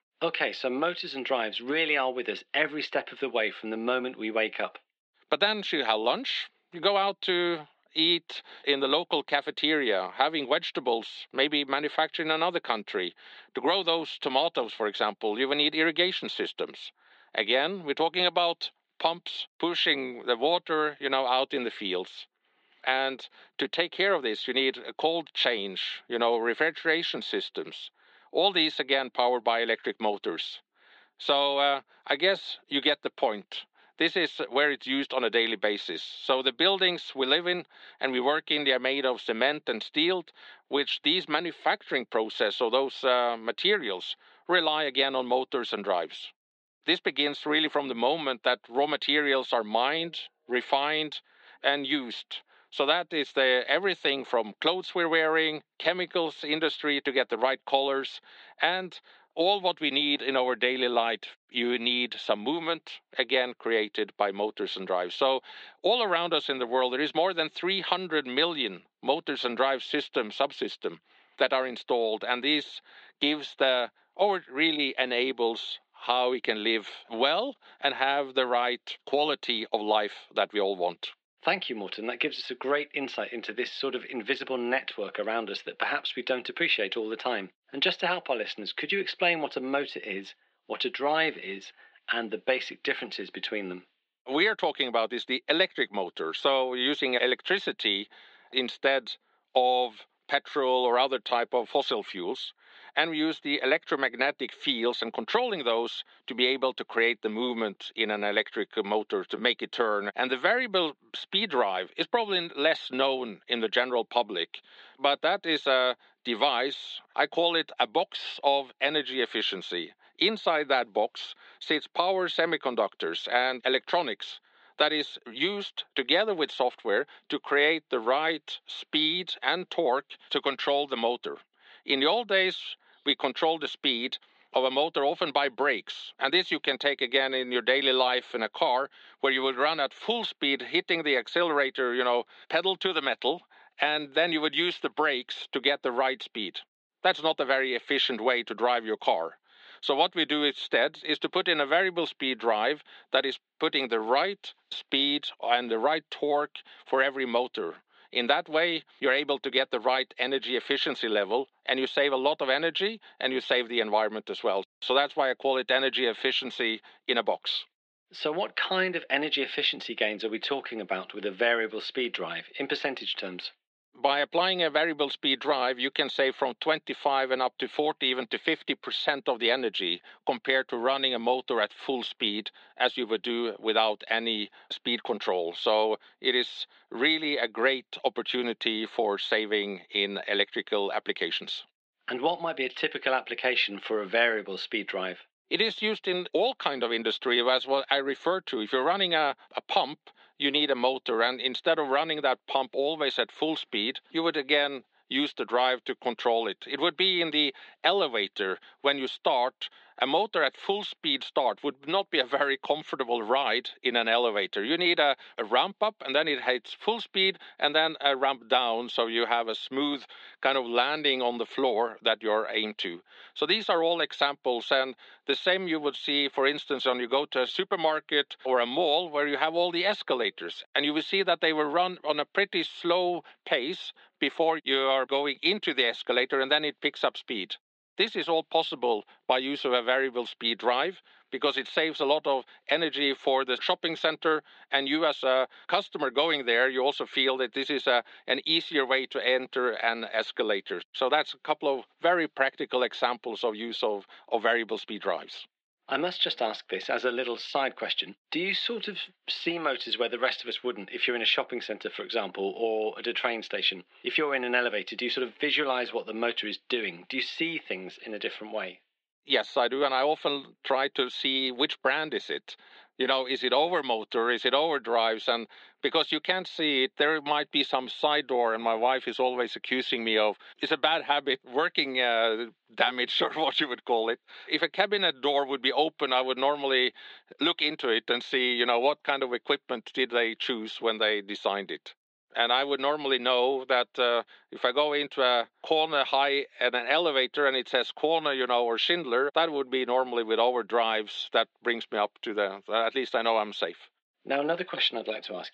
Okay, so motors and drives really are with us every step of the way from the moment we wake up. But then, you have lunch. You go out to eat in the local cafeteria, having vegetables maybe manufactured in another country. To grow those tomatoes, for example, you will need irrigation systems. Again, we're talking about pumps pushing the water, you know, out in the fields, and to take care of this, you need a cold change, you know, refrigeration systems. All these again, powered by electric motors. So uh, I guess you get the point. This is where it's used on a daily basis. So the buildings we live in and we work in, they are made of cement and steel, which these manufacturing processes so or those uh, materials rely again on motors and drives. This begins really from the moment that raw materials are mined, refined and used. So that is the everything from clothes we're wearing, chemicals, industry to get the right colors and all what we need in our daily life. You need some movement, again, created by motors and drives. So all around us in the world, there is more than 300 million motors and drive system subsystem that are installed and this gives the, or really enables how we can live well and have the right quality of life that we all want thank you morton that gives us a great insight into this sort of invisible network around us that perhaps we don't appreciate all the time and just to help our listeners could you explain what a motor is what a drive is and the basic differences between them we are talking about is the electric motor so using electricity instead of petrol or other type of fossil fuels and we use the electromagnetic fields and controlling those to be able to create the movement in an electric motor to make it turn. And the variable speed drive is probably less known in the general public, but that is a device. I call it a box of energy efficiency. Inside that box sits power semiconductors and electronics that is used together with software to create the right speed and torque to control the motor. In the old days, we controlled the speed of a motor often by brakes. And this you can take again in your daily life in a car, where you would run at full speed, hitting the accelerator, you know, pedal to the metal, and then you would use the brakes to get the right speed. That's not a very efficient way to drive your car. So, what we do instead is to put in a variable speed drive that is putting the right speed and the right torque for every motor. In that way, you're able to get the right energy efficiency level and you save a lot of energy and you save the environment as well. So that's why I call it energy efficiency in a box. So, what kind of energy efficiency gains are we talking about with a variable speed drive in percentage terms? By applying a variable speed drive, you can save from 25 and up to 40, even to 50 percent of the energy compared to running a motor at full speed, as you would do without any speed control. So it is really a great opportunity for saving in electrical applications. And what might be a typical application for a variable speed drive? It is used in all kind of industry, as what I refer to. If you're running a, a pump. You need a motor, and instead of running that pump always at full speed, you would again. Use the drive to control it. It would be in the elevator when you start. A motor at full speed start would not be a very comfortable ride in an elevator. You need a, a ramp up and then it hits full speed and then a ramp down so you have a smooth kind of landing on the floor that you're aimed to. So these are all examples and the same you would see, for instance, when you go to a supermarket or a mall where you have all the escalators, and you will see that they will run on a pretty slow pace. Before you are going into the escalator and then it picks up speed. This is all possible by use of a variable speed drive because it saves a lot of energy for the shopping center. And you, as a customer going there, you also feel that this is a, an easier way to enter an escalator. So, that's a couple of very practical examples of use of, of variable speed drives. I must just ask this as a little side question. Do you sort of see motors where the rest of us wouldn't? If you're in a shopping centre, for example, or at a train station, if you're in an elevator, do you sort of visualise what the motor is doing? Do you see things in a different way? Yes, I do. And I often try to see which brand is it. You know, is it over motor? Is it overdrives? And because you can't see it, there might be some side door. And my wife is always accusing me of it's a bad habit, working uh, damage or what you would call it. If a cabinet door would be open, I would normally look into it and see, you know, what kind of equipment did they choose when they designed it. And I would normally know that uh, if I go into a corner high and an elevator and it says corner, you know, or Schindler, that would be normally with overdrives that brings me up to the. Uh, at least I know I'm safe. Now, another question I'd like to ask